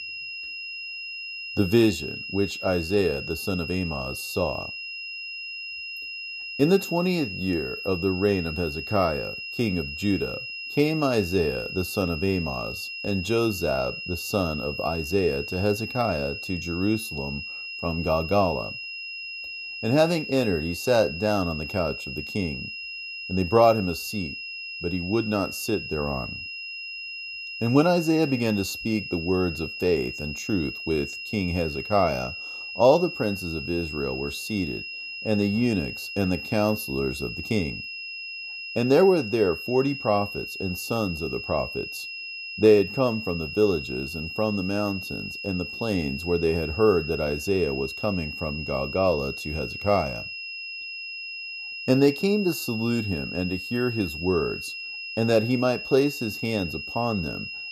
The vision which Isaiah the son of Amoz saw. In the twentieth year of the reign of Hezekiah, king of Judah, came Isaiah the son of Amoz, and Josab the son of Isaiah to Hezekiah to Jerusalem from Galgalah. And having entered, he sat down on the couch of the king, and they brought him a seat, but he would not sit thereon. And when Isaiah began to speak the words of faith and truth with King Hezekiah, all the princes of Israel were seated, and the eunuchs, and the counselors of the king. And there were there forty prophets, and sons of the prophets. They had come from the villages and from the mountains and the plains where they had heard that Isaiah was coming from Galgala to Hezekiah. And they came to salute him and to hear his words, and that he might place his hands upon them,